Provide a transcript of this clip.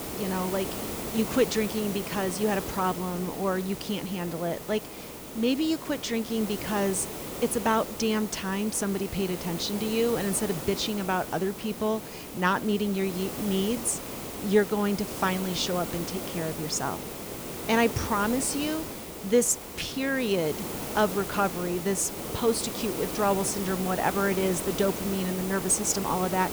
You know, like you quit drinking because you had a problem or you can't handle it. Like maybe you quit drinking because it's about damn time somebody paid attention to you. And instead of bitching about other people not meeting your needs, you're going to finally show up and take care of yourself. And I promise you, this period of recovery, this post acute withdrawal syndrome, whatever it is, the dopamine and the nervous system, all of that,